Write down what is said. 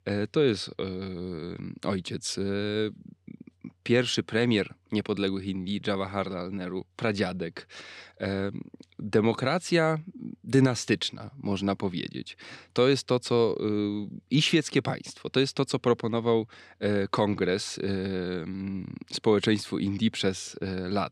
e, to jest e, ojciec. E, Pierwszy premier niepodległych Indii, Jawaharlal Nehru, pradziadek. Demokracja dynastyczna, można powiedzieć, to jest to, co i świeckie państwo, to jest to, co proponował kongres społeczeństwu Indii przez